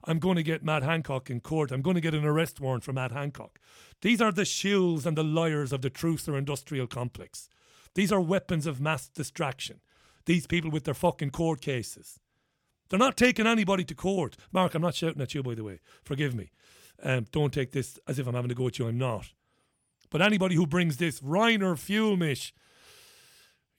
I'm going to get Matt Hancock in court. I'm going to get an arrest warrant for Matt Hancock. These are the shills and the liars of the trucer industrial complex. These are weapons of mass distraction. These people with their fucking court cases. They're not taking anybody to court. Mark, I'm not shouting at you, by the way. Forgive me. Um, don't take this as if I'm having to go at you. I'm not. But anybody who brings this, Reiner Fuelmish.